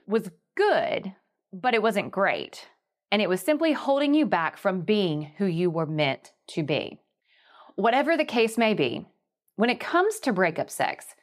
was good but it wasn't great and it was simply holding you back from being who you were meant to be. Whatever the case may be, when it comes to breakup sex,